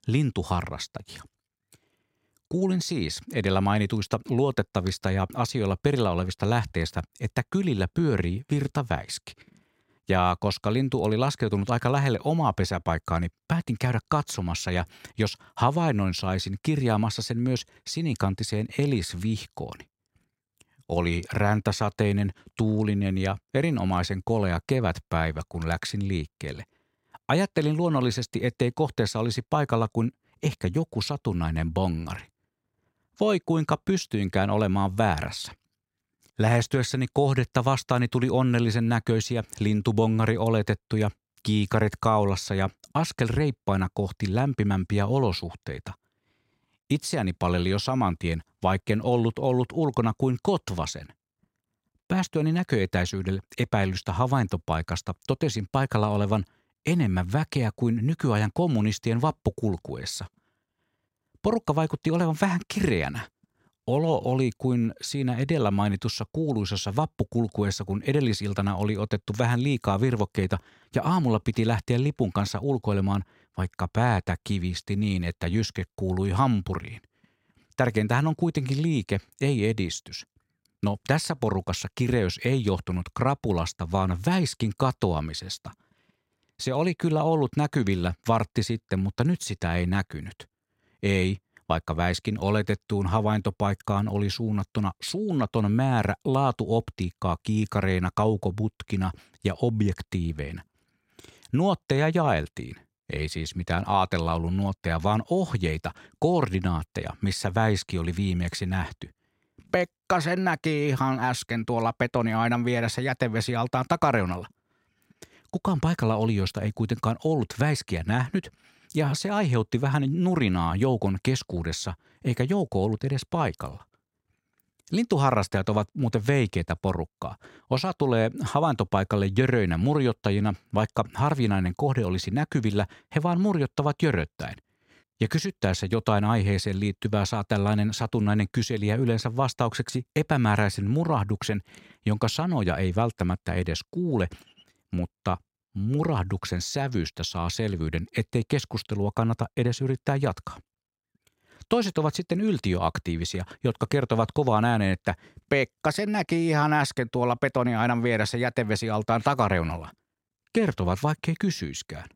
lintuharrastajia Kuulin siis edellä mainituista luotettavista ja asioilla perillä olevista lähteistä että kylillä pyörii virtaväiski ja koska lintu oli laskeutunut aika lähelle omaa pesäpaikkaani, niin päätin käydä katsomassa ja, jos havainnoin, saisin kirjaamassa sen myös sinikantiseen elisvihkooni. Oli räntäsateinen, tuulinen ja erinomaisen kolea kevätpäivä, kun läksin liikkeelle. Ajattelin luonnollisesti, ettei kohteessa olisi paikalla kuin ehkä joku satunnainen bongari. Voi kuinka pystyinkään olemaan väärässä. Lähestyessäni kohdetta vastaani tuli onnellisen näköisiä lintubongari oletettuja, kiikarit kaulassa ja askel reippaina kohti lämpimämpiä olosuhteita. Itseäni paleli jo samantien, vaikken ollut ollut ulkona kuin kotvasen. Päästyäni näköetäisyydelle epäilystä havaintopaikasta totesin paikalla olevan enemmän väkeä kuin nykyajan kommunistien vappukulkuessa. Porukka vaikutti olevan vähän kireänä, Olo oli kuin siinä edellä mainitussa kuuluisassa vappukulkuessa, kun edellisiltana oli otettu vähän liikaa virvokkeita ja aamulla piti lähteä lipun kanssa ulkoilemaan, vaikka päätä kivisti niin, että jyske kuului hampuriin. Tärkeintähän on kuitenkin liike, ei edistys. No tässä porukassa kireys ei johtunut krapulasta, vaan väiskin katoamisesta. Se oli kyllä ollut näkyvillä vartti sitten, mutta nyt sitä ei näkynyt. Ei, vaikka väiskin oletettuun havaintopaikkaan oli suunnattuna suunnaton määrä laatuoptiikkaa kiikareina, kaukobutkina ja objektiiveina. Nuotteja jaeltiin, ei siis mitään aatelaulun nuotteja, vaan ohjeita, koordinaatteja, missä väiski oli viimeksi nähty. Pekka sen näki ihan äsken tuolla aidan vieressä jätevesialtaan takareunalla. Kukaan paikalla oli joista ei kuitenkaan ollut väiskiä nähnyt, ja se aiheutti vähän nurinaa joukon keskuudessa, eikä jouko ollut edes paikalla. Lintuharrastajat ovat muuten veikeitä porukkaa. Osa tulee havaintopaikalle jöröinä murjottajina, vaikka harvinainen kohde olisi näkyvillä, he vaan murjottavat jöröttäen. Ja kysyttäessä jotain aiheeseen liittyvää saa tällainen satunnainen kyseliä yleensä vastaukseksi epämääräisen murahduksen, jonka sanoja ei välttämättä edes kuule, mutta murahduksen sävystä saa selvyyden, ettei keskustelua kannata edes yrittää jatkaa. Toiset ovat sitten yltioaktiivisia, jotka kertovat kovaan ääneen, että Pekka sen näki ihan äsken tuolla betonia aina vieressä jätevesialtaan takareunalla. Kertovat, vaikkei kysyiskään.